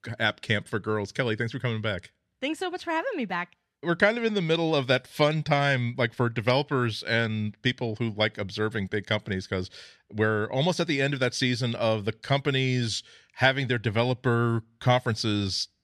App Camp for Girls. Kelly, thanks for coming back. Thanks so much for having me back. We're kind of in the middle of that fun time, like for developers and people who like observing big companies, because we're almost at the end of that season of the companies having their developer conferences